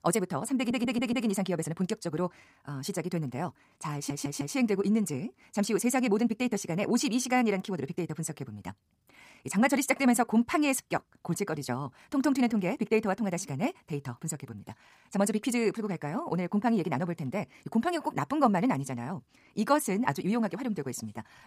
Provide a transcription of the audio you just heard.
어제부터 300인 이상 기업에서는 본격적으로 어, 시작이 됐는데요. 잘 시행되고 있는지 잠시 후 세상의 모든 빅데이터 시간에 52시간이라는 키워드로 빅데이터 분석해 봅니다. 장마철이 시작되면서 곰팡이의 습격, 골칫거리죠. 통통 튀는 통계, 빅데이터와 통하다 시간에 데이터 분석해봅니다. 자, 먼저 빅퀴즈 풀고 갈까요? 오늘 곰팡이 얘기 나눠볼 텐데, 곰팡이가 꼭 나쁜 것만은 아니잖아요. 이것은 아주 유용하게 활용되고 있습니다.